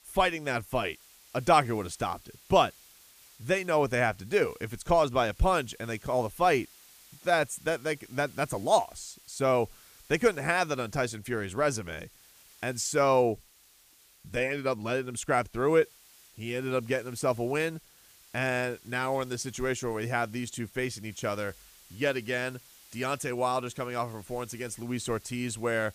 fighting that fight, a doctor would have stopped it. But they know what they have to do. If it's caused by a punch and they call the fight that's that they, that. That's a loss. So they couldn't have that on Tyson Fury's resume, and so they ended up letting him scrap through it. He ended up getting himself a win, and now we're in this situation where we have these two facing each other yet again. Deontay Wilder's coming off a performance against Luis Ortiz, where